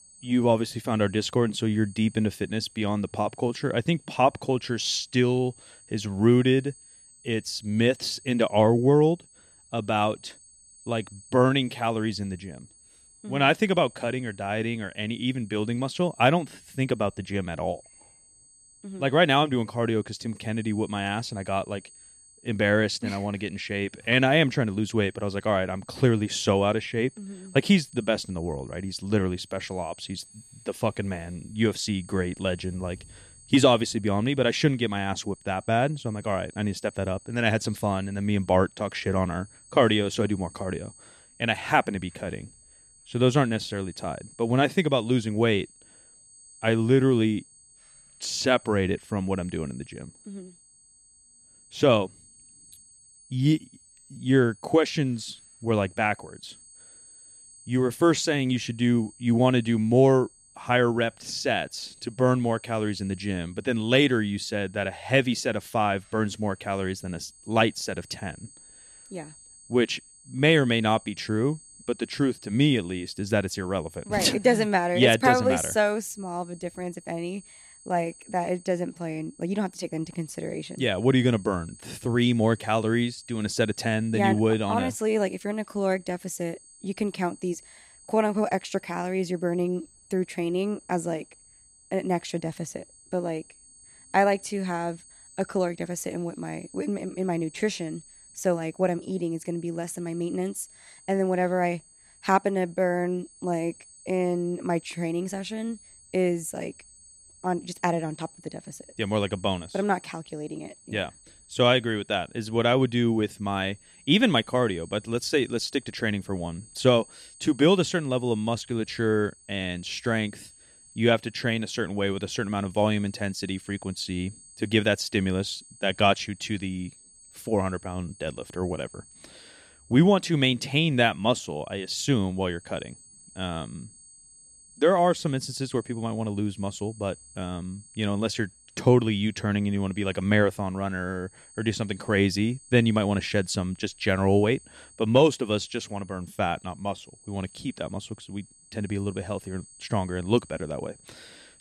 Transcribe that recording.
you've obviously found our Discord and so you're deep into fitness beyond the pop culture, I think pop culture still is rooted. It's myths into our world about like burning calories in the gym. Mm-hmm. When I think about cutting or dieting or any even building muscle, I don't think about the gym at all. Mm-hmm. Like, right now I'm doing cardio because Tim Kennedy whipped my ass and I got like embarrassed and I want to get in shape and I am trying to lose weight, but I was like, all right, I'm clearly so out of shape. Mm-hmm. Like, he's the best in the world, right? He's literally special ops. He's the fucking man, UFC great legend. Like, He's obviously beyond me, but I shouldn't get my ass whipped that bad. So I'm like, all right, I need to step that up. And then I had some fun. And then me and Bart talk shit on our cardio. So I do more cardio. And I happen to be cutting. So those aren't necessarily tied. But when I think about losing weight, I literally separate it from what I'm doing in the gym. Mm-hmm. So y- your questions were like backwards. You were first saying you should do, you want to do more higher rep sets to burn more calories in the gym but then later you said that a heavy set of five burns more calories than a light set of ten yeah which may or may not be true but the truth to me at least is that it's irrelevant right it doesn't matter yeah, it's, it's probably doesn't matter. so small of a difference if any like that it doesn't play in like you don't have to take that into consideration yeah what are you gonna burn three more calories doing a set of ten than yeah, you would on. honestly a- like if you're in a caloric deficit you can count these quote unquote extra calories you're burning through training as like an extra deficit, but like I like to have a caloric deficit in with my in my nutrition. So like what I'm eating is going to be less than my maintenance, and then whatever I happen to burn like in my training session is like. On, just add it on top of the deficit. Yeah, more like a bonus. But I'm not calculating it. Yeah. yeah. So I agree with that, is what I would do with my, even my cardio, but let's say, let's stick to training for one. So to build a certain level of musculature and strength, you have to train a certain way with a certain amount of volume, intensity, frequency to give that stimulus that got you to the 400 pound deadlift or whatever. We want to maintain that muscle, I assume, while you're cutting. Um, there are some instances where people might want to lose muscle, but um, you know, unless you're totally U-turning and you want to be like a marathon runner or, or do something crazy, then you might want to shed some just general weight. But most of us just want to burn fat, not muscle. We want to keep that muscle because we tend to be a little bit healthier, and stronger, and look better that way.